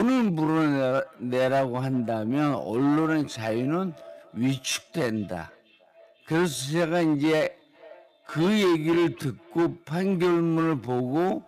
물어내라고 한다면 언론의 자유는 위축된다. 그래서 제가 이제 그 얘기를 듣고 판결문을 보고